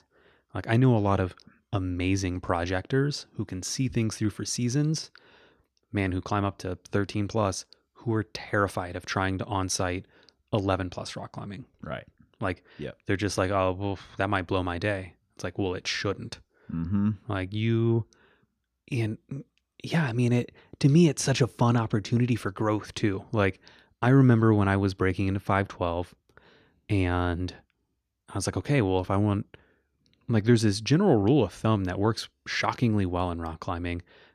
Like I know a lot of amazing projectors who can see things through for seasons, man who climb up to thirteen plus who are terrified of trying to on-site eleven plus rock climbing, right? Like, yeah, they're just like, oh, well, that might blow my day. It's like, well, it shouldn't. Mm-hmm. like you, and yeah, I mean, it to me, it's such a fun opportunity for growth, too. Like I remember when I was breaking into five twelve and I was like, okay, well, if I want like there's this general rule of thumb that works shockingly well in rock climbing